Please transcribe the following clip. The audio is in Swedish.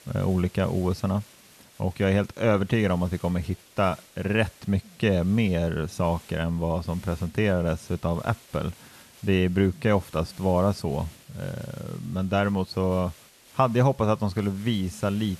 olika OSerna och jag är helt övertygad om att vi kommer hitta rätt mycket mer saker än vad som presenterades av Apple. Det brukar ju oftast vara så, men däremot så hade jag hoppats att de skulle visa